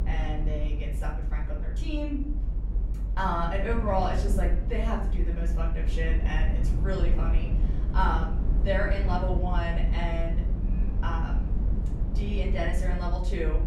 and they get stuck with Frank on their team. Uh, and overall, it's just like they have to do the most fucked up shit, and it's really funny. Um, they're in level one, and um, D and Dennis are in level two.